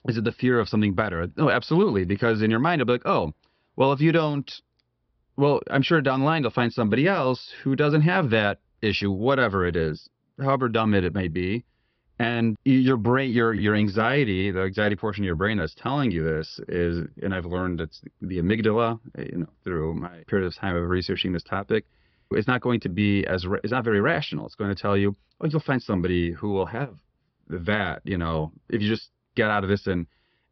is it the fear of something better? No, oh, absolutely, because in your mind, it'll be like, oh, well, if you don't, well, I'm sure down the line, you'll find somebody else who doesn't have that issue, whatever it is, however dumb it may be. And your brain, your your anxiety, the anxiety portion of your brain that's telling you this is, and I've learned it's the amygdala, you know, through my period of time of researching this topic. It's not going to be as, it's not very rational. It's going to tell you, oh, you'll find somebody who will have that, you know, if you just get out of this. And,